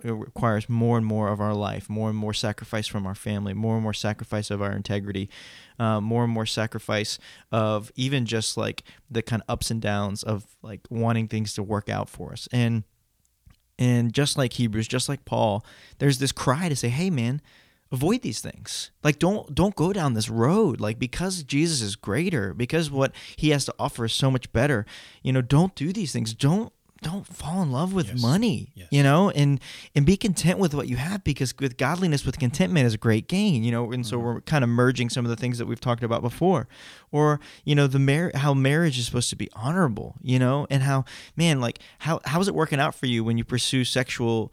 it requires more and more of our life, more and more sacrifice from our family, more and more sacrifice of our integrity, uh, more and more sacrifice of even just like the kind of ups and downs of like wanting things to work out for us, and and just like Hebrews, just like Paul, there's this cry to say, hey man avoid these things like don't don't go down this road like because Jesus is greater because what he has to offer is so much better you know don't do these things don't don't fall in love with yes. money yes. you know and and be content with what you have because with godliness with contentment is a great gain you know and mm-hmm. so we're kind of merging some of the things that we've talked about before or you know the mar- how marriage is supposed to be honorable you know and how man like how how is it working out for you when you pursue sexual